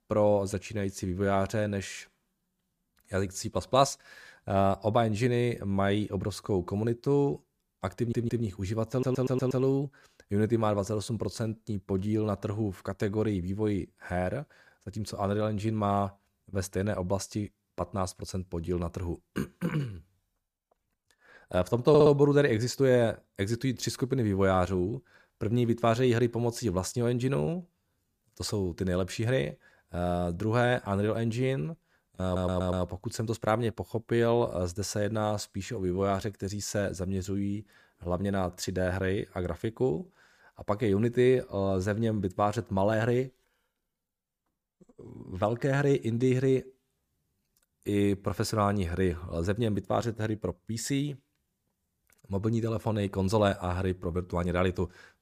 pro začínající vývojáře než jazyk C++. Oba enginey mají obrovskou komunitu aktivních uživatelů. Unity má 28% podíl na trhu v kategorii vývoji her, zatímco Unreal Engine má ve stejné oblasti 15% podíl na trhu. V tomto oboru tedy existuje existují tři skupiny vývojářů. První vytvářejí hry pomocí vlastního engineu. To jsou ty nejlepší hry. Uh, druhé Unreal Engine. Uh, pokud jsem to správně pochopil, uh, zde se jedná spíše o vývojáře, kteří se zaměřují hlavně na 3D hry a grafiku. A pak je Unity, ze v něm vytvářet malé hry, velké hry, indie hry i profesionální hry. Ze v něm vytvářet hry pro PC, mobilní telefony, konzole a hry pro virtuální realitu. V